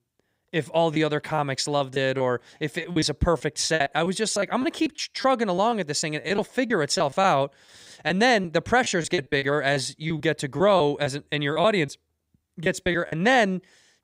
if all the other comics loved it or if it was a perfect set i was just like i'm going to keep chugging along at this thing and it'll figure itself out and then the pressures get bigger as you get to grow as and your audience gets bigger and then